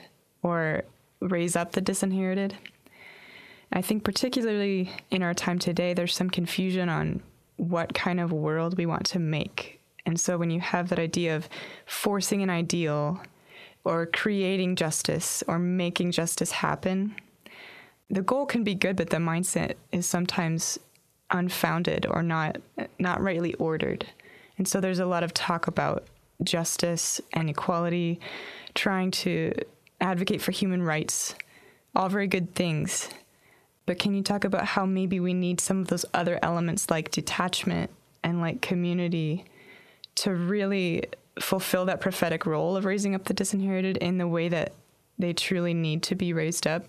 or raise up the disinherited. I think particularly in our time today there's some confusion on what kind of world we want to make. And so when you have that idea of forcing an ideal or creating justice or making justice happen, the goal can be good but the mindset is sometimes unfounded or not not rightly ordered. And so there's a lot of talk about justice and equality trying to advocate for human rights all very good things but can you talk about how maybe we need some of those other elements like detachment and like community to really fulfill that prophetic role of raising up the disinherited in the way that they truly need to be raised up